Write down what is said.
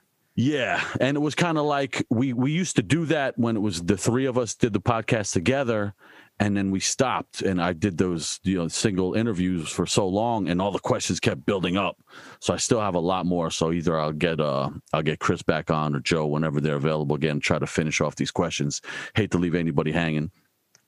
Yeah, and it was kind of like we we used to do that when it was the three of us did the podcast together, and then we stopped. And I did those you know single interviews for so long, and all the questions kept building up. So I still have a lot more. So either I'll get uh, I'll get Chris back on or Joe whenever they're available again, try to finish off these questions. Hate to leave anybody hanging.